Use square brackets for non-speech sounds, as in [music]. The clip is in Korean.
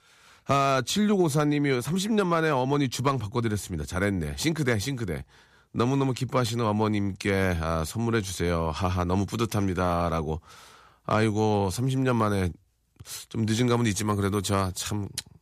[laughs] 7654님이 30년 만에 어머니 주방 바꿔드렸습니다. 잘했네. 싱크대, 싱크대. 너무 너무 기뻐하시는 어머님께 아, 선물해 주세요. 하하, [laughs] 너무 뿌듯합니다라고. 아이고, 30년 만에 좀 늦은 감은 있지만 그래도 저참